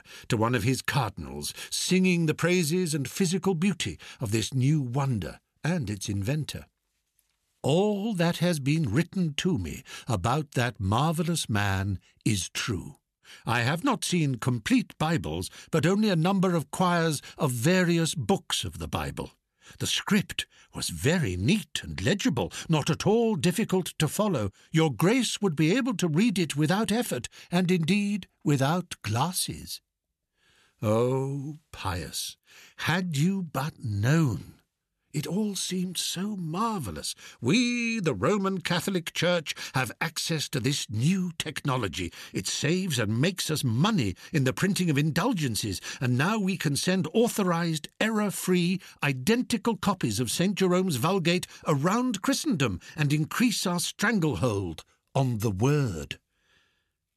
to one of his cardinals, singing the praises and physical beauty of this new wonder and its inventor. All that has been written to me about that marvellous man is true. I have not seen complete Bibles, but only a number of choirs of various books of the Bible. The script was very neat and legible, not at all difficult to follow. Your grace would be able to read it without effort, and indeed without glasses. Oh, pious, had you but known! It all seemed so marvellous. We, the Roman Catholic Church, have access to this new technology. It saves and makes us money in the printing of indulgences, and now we can send authorised, error free, identical copies of St. Jerome's Vulgate around Christendom and increase our stranglehold on the Word.